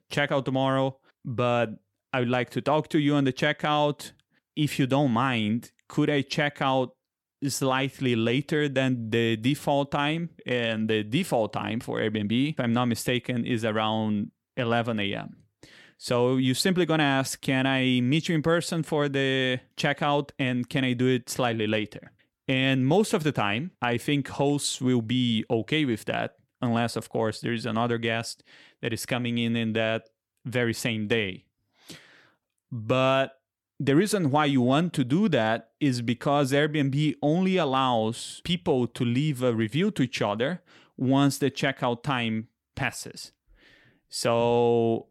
check out tomorrow, but I would like to talk to you on the checkout. If you don't mind, could I check out slightly later than the default time? And the default time for Airbnb, if I'm not mistaken, is around 11 a.m. So, you're simply going to ask, can I meet you in person for the checkout and can I do it slightly later? And most of the time, I think hosts will be okay with that, unless, of course, there is another guest that is coming in in that very same day. But the reason why you want to do that is because Airbnb only allows people to leave a review to each other once the checkout time passes. So,